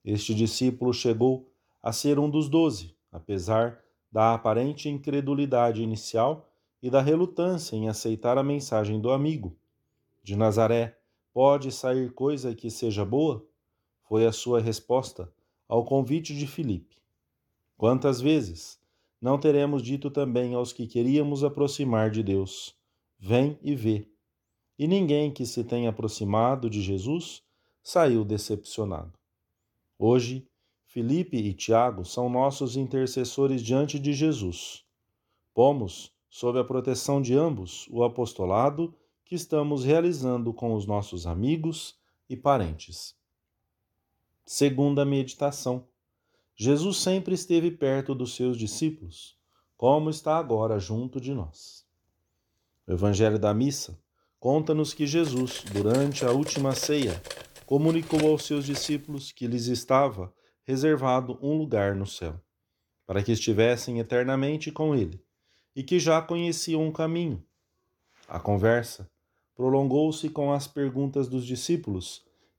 Este discípulo chegou a ser um dos doze, apesar da aparente incredulidade inicial e da relutância em aceitar a mensagem do amigo. De Nazaré, pode sair coisa que seja boa? Foi a sua resposta ao convite de Filipe. Quantas vezes. Não teremos dito também aos que queríamos aproximar de Deus, vem e vê, e ninguém que se tenha aproximado de Jesus saiu decepcionado. Hoje, Felipe e Tiago são nossos intercessores diante de Jesus. Pomos, sob a proteção de ambos, o apostolado que estamos realizando com os nossos amigos e parentes. Segunda meditação. Jesus sempre esteve perto dos seus discípulos, como está agora junto de nós. O Evangelho da Missa conta-nos que Jesus, durante a última ceia, comunicou aos seus discípulos que lhes estava reservado um lugar no céu, para que estivessem eternamente com ele, e que já conheciam o um caminho. A conversa prolongou-se com as perguntas dos discípulos